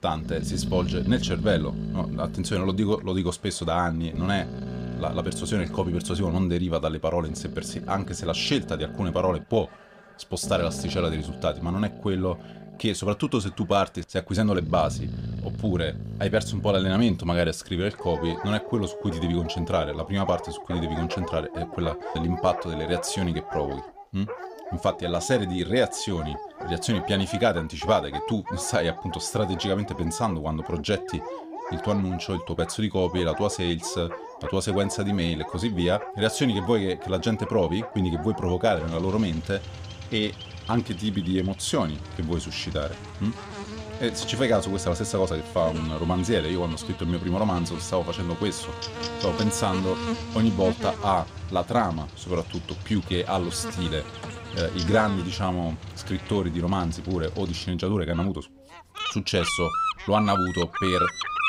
si svolge nel cervello, no? Attenzione, lo dico, lo dico spesso da anni, non è la, la persuasione, il copy persuasivo non deriva dalle parole in sé per sé, anche se la scelta di alcune parole può spostare l'asticella dei risultati, ma non è quello che soprattutto se tu parti stai acquisendo le basi oppure hai perso un po' l'allenamento magari a scrivere il copy non è quello su cui ti devi concentrare la prima parte su cui ti devi concentrare è quella dell'impatto delle reazioni che provochi infatti è la serie di reazioni reazioni pianificate anticipate che tu stai appunto strategicamente pensando quando progetti il tuo annuncio il tuo pezzo di copy la tua sales la tua sequenza di mail e così via reazioni che vuoi che la gente provi quindi che vuoi provocare nella loro mente e anche tipi di emozioni che vuoi suscitare? E se ci fai caso, questa è la stessa cosa che fa un romanziere. Io quando ho scritto il mio primo romanzo stavo facendo questo, stavo pensando ogni volta alla trama, soprattutto più che allo stile. Eh, I grandi, diciamo, scrittori di romanzi, pure o di sceneggiature che hanno avuto successo, lo hanno avuto per